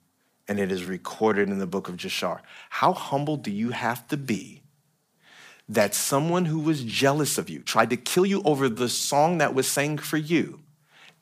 and it is recorded in the book of Jashar. How humble do you have to be that someone who was jealous of you tried to kill you over the song that was sang for you,